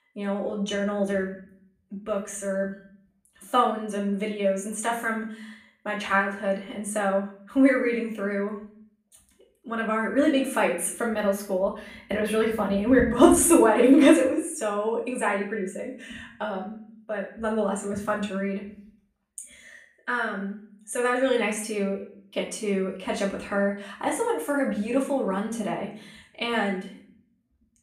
you know old journals or books or phones and videos and stuff from my childhood and so we're reading through one of our really big fights from middle school, and it was really funny, and we were both sweating because it was so anxiety-producing. Um, but nonetheless, it was fun to read. Um, so that was really nice to get to catch up with her. I also went for a beautiful run today, and